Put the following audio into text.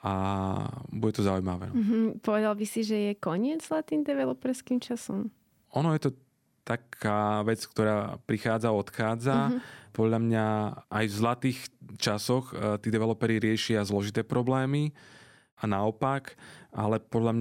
a bude to zaujímavé. Povedal by si, že je koniec zlatým developerským časom? Ono je to taká vec, ktorá prichádza odchádza. Mm-hmm. Podľa mňa aj v zlatých časoch tí developeri riešia zložité problémy a naopak. Ale podľa